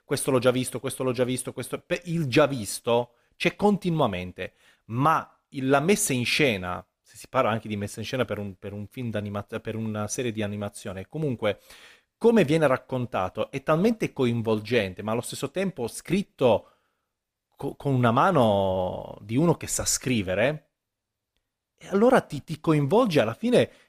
questo l'ho già visto, questo l'ho già visto, questo il già visto c'è continuamente, ma il, la messa in scena. Si parla anche di messa in scena per, un, per, un film per una serie di animazione. Comunque, come viene raccontato, è talmente coinvolgente, ma allo stesso tempo scritto co- con una mano di uno che sa scrivere, e allora ti, ti coinvolge alla fine